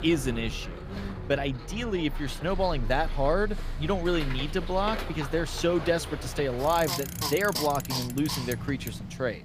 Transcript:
is an issue but ideally if you're snowballing that hard you don't really need to block because they're so desperate to stay alive that they're blocking and losing their creatures and